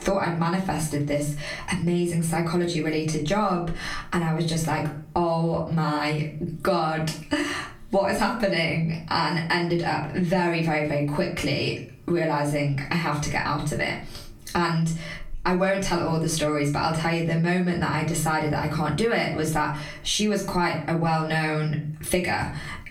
thought I'd manifested this amazing psychology related job. And I was just like, oh my God, what is happening? And ended up very, very, very quickly realizing I have to get out of it. And I won't tell all the stories, but I'll tell you the moment that I decided that I can't do it was that she was quite a well-known figure